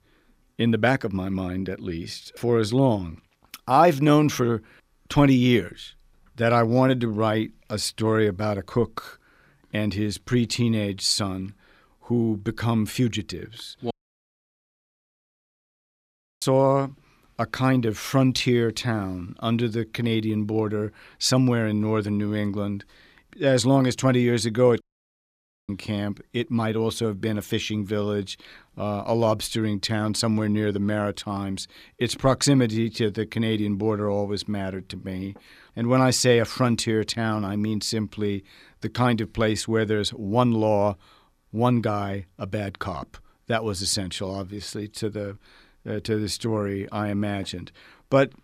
in the back of my mind at least, for as long. I've known for 20 years that I wanted to write a story about a cook and his pre son who become fugitives. Why? saw a kind of frontier town under the Canadian border somewhere in northern New England as long as 20 years ago it logging camp it might also have been a fishing village uh, a lobstering town somewhere near the maritimes its proximity to the canadian border always mattered to me and when i say a frontier town i mean simply the kind of place where there's one law one guy a bad cop that was essential obviously to the uh, to the story i imagined but